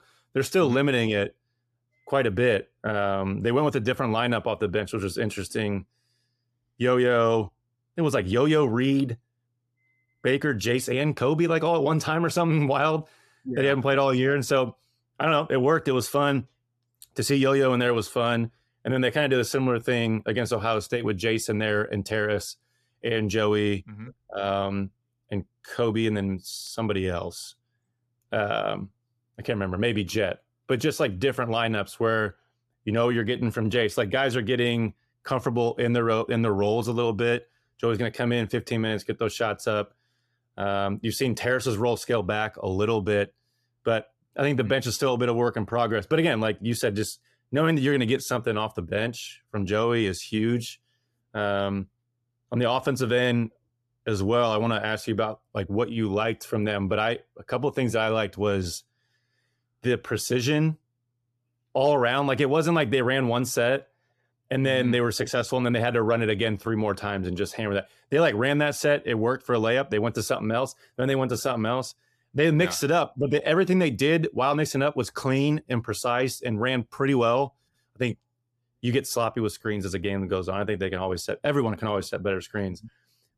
they're still mm-hmm. limiting it quite a bit. Um, they went with a different lineup off the bench, which was interesting. Yo-Yo, it was like Yo-Yo, Reed, Baker, Jace, and Kobe, like all at one time or something wild yeah. that he hadn't played all year. And so I don't know, it worked. It was fun to see Yo-Yo in there, it was fun. And then they kind of did a similar thing against Ohio State with Jason there and Terrace and Joey mm-hmm. um, and Kobe and then somebody else. Um, I can't remember, maybe Jet. But just like different lineups where you know you're getting from Jace, like guys are getting comfortable in the ro- in the roles a little bit. Joey's going to come in 15 minutes, get those shots up. Um, you've seen Terrace's role scale back a little bit, but I think the mm-hmm. bench is still a bit of work in progress. But again, like you said, just. Knowing that you're going to get something off the bench from Joey is huge, um, on the offensive end as well. I want to ask you about like what you liked from them, but I a couple of things that I liked was the precision all around. Like it wasn't like they ran one set and then mm. they were successful, and then they had to run it again three more times and just hammer that. They like ran that set, it worked for a layup. They went to something else, then they went to something else. They mixed yeah. it up, but they, everything they did while mixing up was clean and precise and ran pretty well. I think you get sloppy with screens as a game goes on. I think they can always set; everyone can always set better screens.